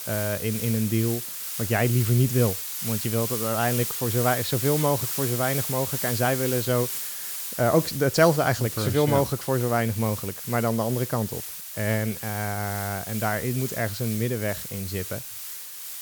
uh, in, in een deal, wat jij liever niet wil. Want je wilt het uiteindelijk voor zo wei- zoveel mogelijk voor zo weinig mogelijk. En zij willen zo uh, ook hetzelfde eigenlijk, First, zoveel yeah. mogelijk voor zo weinig mogelijk, maar dan de andere kant op. En, uh, en daarin moet ergens een middenweg in zitten.